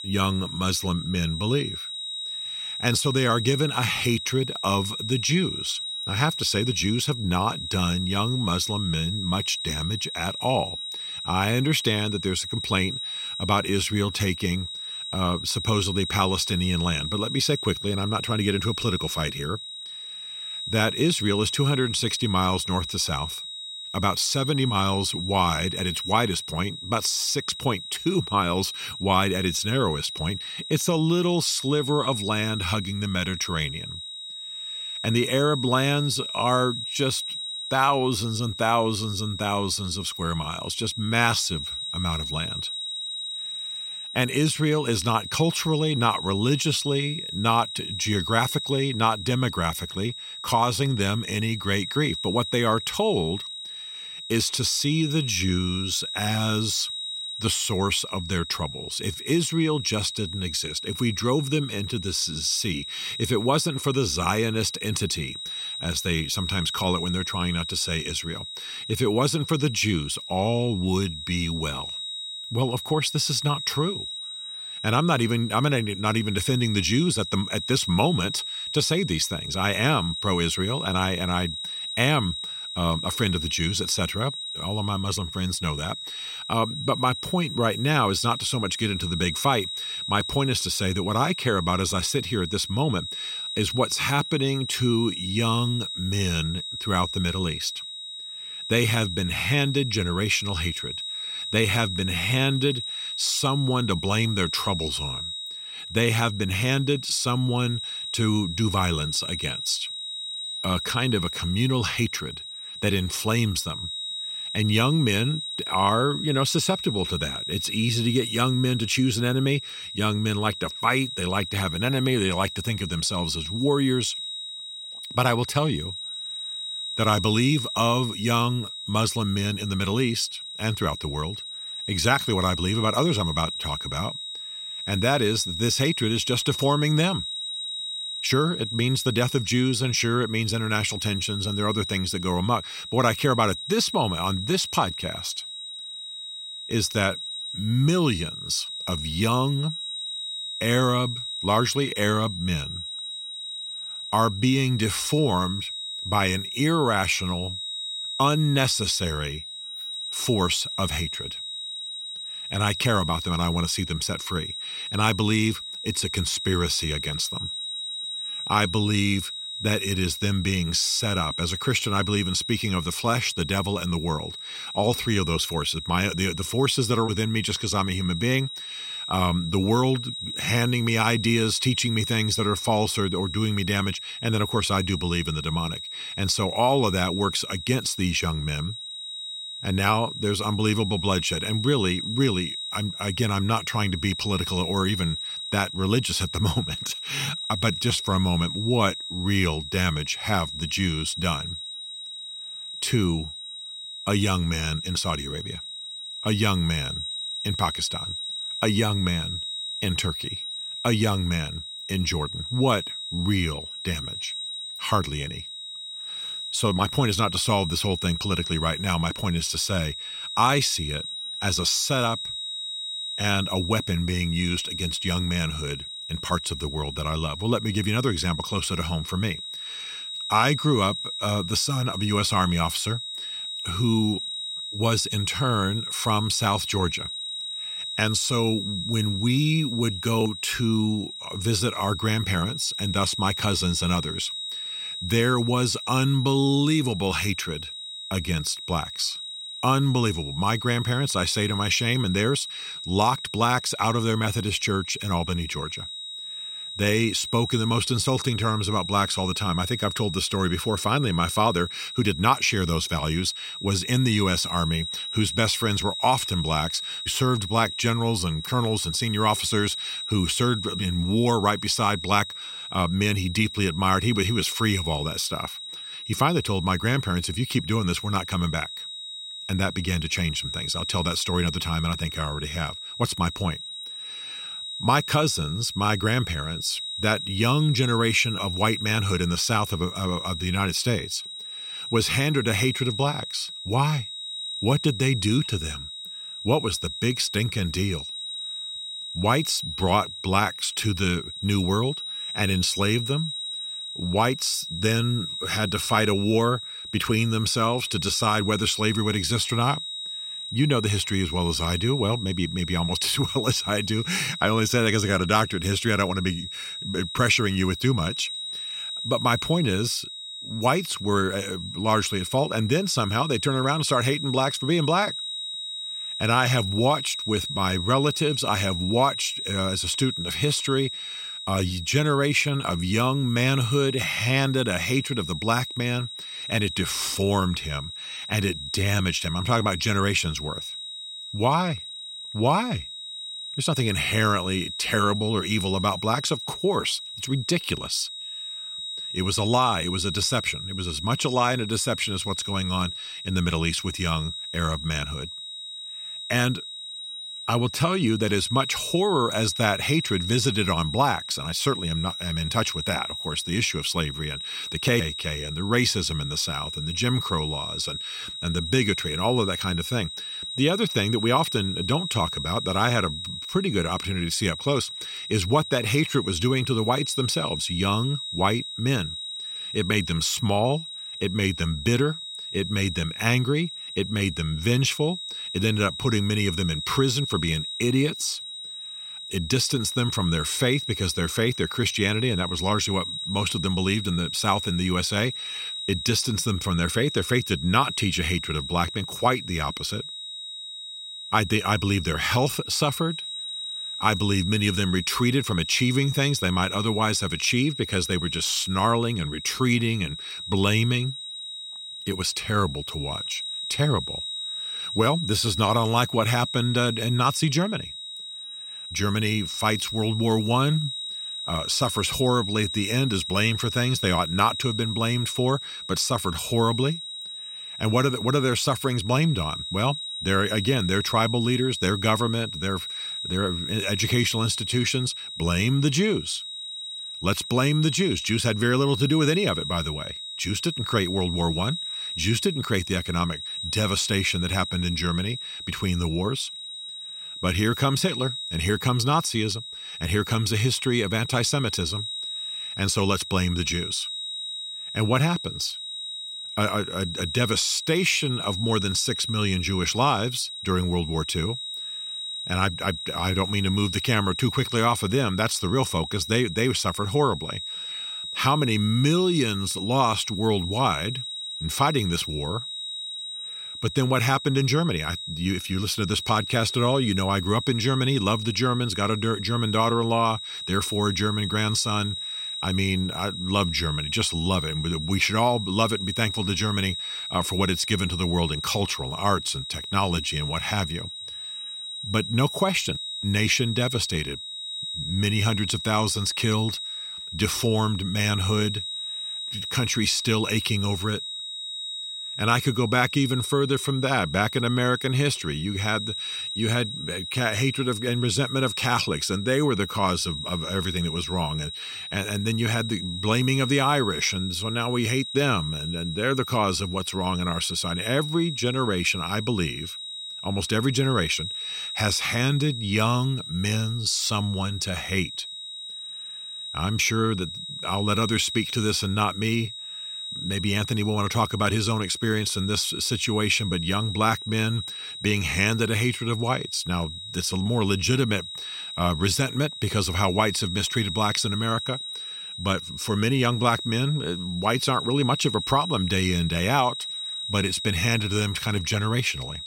young Muslim men believe. And so they are given a hatred of the Jews. I have to say, the Jews have not done young Muslim men much damage at all. I understand that there's a complaint about Israel taking uh, supposedly Palestinian land. But let me say quickly, and I'm not trying to get into a political fight here, that Israel is 260 miles north to south, about 70 miles wide at its widest point, about 6.2 miles wide at its narrowest point. It's a little sliver of land hugging the Mediterranean and the arab lands are just thousands and thousands and thousands of square miles just massive amount of land and israel is not culturally not religiously not geographically not demographically causing them any great grief but what they are told is to see the jews as the source of their troubles. If Israel just didn't exist, if we drove them into the sea, if it wasn't for the Zionist entity, as they sometimes call it when they're trying not to say Israel. If it wasn't for the Jews, all would be well. Well, of course this is not true. And I'm not even I'm not even defending the Jews at the at this moment to say these things. I am pro Israel and I and I am A friend of the Jews, etc. All of my Muslim friends know that. Um, But my point right now is not to so much get into the big fight. My point is to say that what I care about as I sit here at this moment is what's happening to young men throughout the Middle East. They have been handed generational hatred, they have been handed someone to blame their troubles on, they have been handed someone to do violence against, a kind of a communal hatred that inflames them and young men are you know susceptible to that it's easy to get young men to choose an enemy young men like to fight they like to have an enemy they like to think of themselves as warriors but i will tell you that i believe of young muslim men in the middle east and throughout the world exactly what i believe about others i'm about to talk about and that is that this hatred is just deforming them Sure, it means the death of Jews, and sure, it means international tensions, and there are other things that go amok. But what I care about at this moment on this podcast is that millions of young Arab, largely Arab men, are being deformed by an irrational, unnecessary force of hatred. And I care about them, and I want to see them set free. And I believe it's a conspiracy against them. I believe that it is them being set up. As a Christian, I believe in speaking of the flesh, the devil, and the world. All three of those forces. My, the, the forces that are within me, just because I'm a human being, um, the world handing me ideas, teaching me things that are false or, or doing me damage. And then, of course, I do believe in the demonic. And so all of that works against these young men. And now there's unbelievable bloodshed. And really, really, I'm, again, I'm not trying to be political or even that religious at the moment. But just for a moment, what real damage have the Jews done to a young man in Saudi Arabia, a young man in Pakistan, a young man in Turkey, a young man in Jordan? What real damage? Hardly any. So, my point is not to solve this whole thing politically right now. My point is to say I see it as a setup and a weapon being used against young manhood in parts of the world that I love. Well, let me give you another example closer to home for me. I grew up uh, the son of a U.S. Army officer who was in turn from South Georgia. And so, when we would go to visit our grandparents and thus my cousins and others, there was unbelievable hatred against blacks. Unbelievable. My grandparents, I say to my shame, and theirs, locked blacks out of their Methodist church in Albany, Georgia. They spoke in the most insulting terms about blacks all the time. I think I've told this story before. Finally, my father, who did not share those values, was in the U.S. Army, whose best friends were often blacks, who served black generals and colonels and senior officers, who served in war right beside black uh, men he deeply admired. He, he was free of all that stuff. He finally told my grandparents, if you keep doing this, we're not coming back. And that began to change some things. I'll tell that story another time, and I think I already have. What's my point? My cousins, my grandparents, that young generation of white manhood in the south of, of, of the United States, was handed a hatred of blacks. Why? What did they do to them? What was the big stinking deal? Whites brought blacks to the New World and enslaved them. Whites then had to fight a war between themselves to decide whether slavery would exist or not. You know the history as well as I do. Well, maybe maybe almost as well as I do. I only say that because I got a doctorate in history. I don't want to be pressuring you with too much. But my point is, whites were largely at fault and then somehow they turn around and start hating blacks for being black. And I have watched with my relatives, I have watched uh, as a student of history, a generation of young manhood handed a hatred of the black man and it deformed him and it damaged him. I'm talking about generations worth. Why? Why? There's nothing inherently terrible or evil about blacks. Of course, it's ridiculous. It was a lie. It was a deception. It was as much a lie and a deception as what's going on in the Middle East with young Arab manhood. And I will tell you that as much horror as that hatred visited on blacks, and I certainly am, not, am in touch with that, of course, the issue of slavery and the KKK and the racism in the South and the Jim Crow laws and, and the bigotry and all of that kind of thing. The other thing that we often don't talk about that I had a pretty good opportunity to see up close is what that hatred was doing to the whites themselves, young white men. It made them small, it made them bitter it made them angry it made them vengeful it ended up putting many of them in prison for being idiots it distanced them from their faith because their faith their christianity and that was largely what most of them believed in the south in the usa it distanced them from their faith their faith did not teach a hatred of black men quite the opposite i, th- I believe their health suffered i believe many of them retreated from achieving things they might otherwise have achieved because they were just snarling and retreating and blaming it was terrible to watch. Terrible. Well, this is not unlike what happened in Nazi Germany. Germany fights World War I, uh, suffers horribly at the end, is blamed for things they ought not to have been blamed for, but suffered horribly. And what are, the, what are their sufferings blamed on? Well, they're, again, their tribal leaders, their government, their educational institutions blame the Jews. Let's blame the Jews. Jews had very little to do with any of it, by the way. Jews didn't create World War I. Jews didn't create the economic devastation that happened in Germany between the wars. But here comes Hitler, and here comes Nazism, and here comes a history of anti Semitism. And so let's blame the Jews. And what happens? A, a, a devastation of more than six million Jewish lives during World War II and I, I, I don't mean to move the camera too quickly off of them. that's the real focus. They, they suffered horribly. how many millions lost worldwide in fighting this war? but then what happened in germany? I, you, if you listen to this podcast at all, you know i grew up in germany, loved the germans, got a german daughter-in-law, therefore a german grandson. i mean, i love germany. just love it. we should all love it and be thankful to germany uh, for what it's given to the world in cultural arts and technology and what have you but no question nation devastated many hundreds of thousands killed deformed manhood country still aching over it and i could go back even further from that back in american history you had you had hatred of and resentment of catholics and they were the cause of, of everything that was wrong and, and and then you had the blaming of the irish and so now we hate them and, and they're the cause of what's wrong in our society every generation i believe Almost every generation has handed young men someone to hate. I'm sure that I'll let others speak to this and not me. Maybe Anthony will want to talk about his own experience in this situation, but young black men being handed a hatred of whites. Now, it's a more legitimate uh, resentment because of how whites have mistreated blacks in America. But for many young black men, whites aren't really much of a problem day in, day out, but it's been handed to them kind of generationally.